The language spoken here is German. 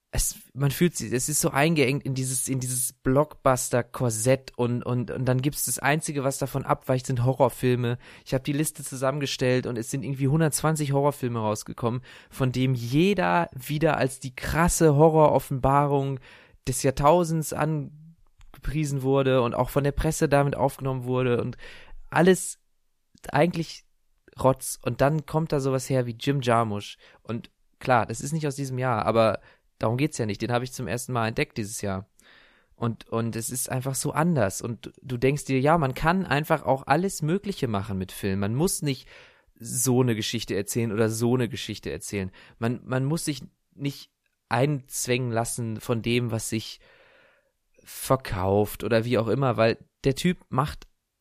es, man fühlt sich, es ist so eingeengt in dieses, in dieses Blockbuster-Korsett und und, und dann gibt es das Einzige, was davon abweicht, sind Horrorfilme. Ich habe die Liste zusammengestellt und es sind irgendwie 120 Horrorfilme rausgekommen, von dem jeder wieder als die krasse Horror-Offenbarung des Jahrtausends angepriesen wurde und auch von der Presse damit aufgenommen wurde und alles eigentlich Rotz. Und dann kommt da sowas her wie Jim Jarmusch und klar, das ist nicht aus diesem Jahr, aber. Darum geht's ja nicht, den habe ich zum ersten Mal entdeckt dieses Jahr. Und und es ist einfach so anders und du denkst dir, ja, man kann einfach auch alles mögliche machen mit Filmen. Man muss nicht so eine Geschichte erzählen oder so eine Geschichte erzählen. Man man muss sich nicht einzwängen lassen von dem, was sich verkauft oder wie auch immer, weil der Typ macht